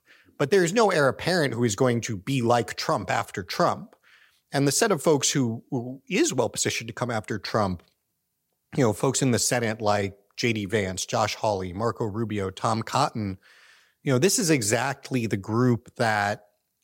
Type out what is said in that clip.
but there's no heir apparent who is going to be like Trump after Trump. And the set of folks who, who is well positioned to come after Trump, you know, folks in the Senate like J.D. Vance, Josh Hawley, Marco Rubio, Tom Cotton, you know, this is exactly the group that